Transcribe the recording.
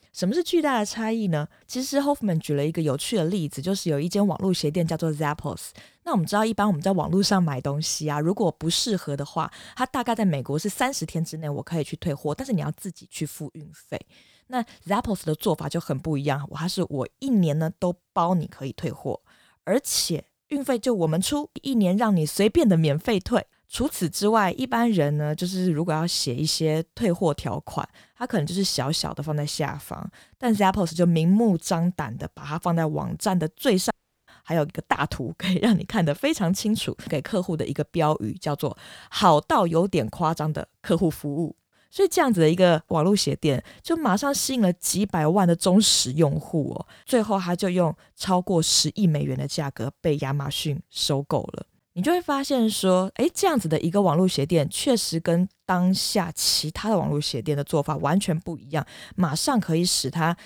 什么是巨大的差异呢？其实 Hoffman 举了一个有趣的例子，就是有一间网络鞋店叫做 Zappos。那我们知道，一般我们在网络上买东西啊，如果不适合的话，它大概在美国是三十天之内我可以去退货，但是你要自己去付运费。那 Zappos 的做法就很不一样，我还是我一年呢都包你可以退货，而且运费就我们出，一年让你随便的免费退。除此之外，一般人呢，就是如果要写一些退货条款，他可能就是小小的放在下方，但 Zappos 就明目张胆的把它放在网站的最上，还有一个大图可以让你看得非常清楚，给客户的一个标语叫做“好到有点夸张的客户服务”，所以这样子的一个网络鞋店就马上吸引了几百万的忠实用户哦，最后他就用超过十亿美元的价格被亚马逊收购了。你就会发现说，哎、欸，这样子的一个网络鞋店，确实跟当下其他的网络鞋店的做法完全不一样，马上可以使它